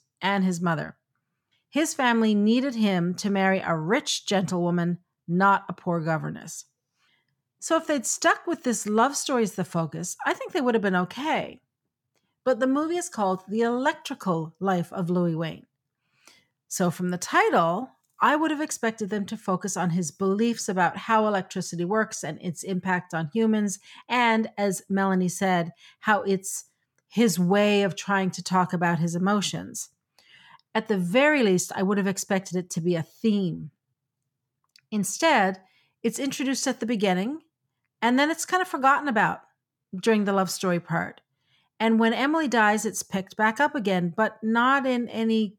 and his mother. His family needed him to marry a rich gentlewoman, not a poor governess. So if they'd stuck with this love story as the focus, I think they would have been okay. But the movie is called The Electrical Life of Louis Wayne. So from the title, I would have expected them to focus on his beliefs about how electricity works and its impact on humans, and as Melanie said, how it's his way of trying to talk about his emotions. At the very least, I would have expected it to be a theme. Instead, it's introduced at the beginning, and then it's kind of forgotten about during the love story part. And when Emily dies, it's picked back up again, but not in any